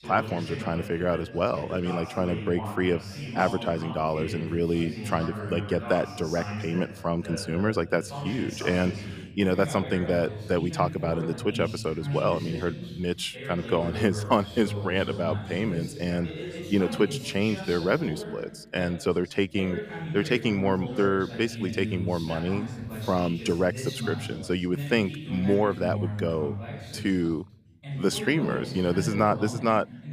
platforms are trying to figure out as well i mean like trying to break free of advertising dollars and really trying to like get that direct payment from consumers like that's huge and you know that's something that that we talk about in the twitch episode as well i mean heard mitch kind of go on his on his rant about payments and you know twitch changed their revenue splits and so they're taking they're taking more they're basically taking more money from direct subscription so you would think more of that would go to the streamers you know this is not this is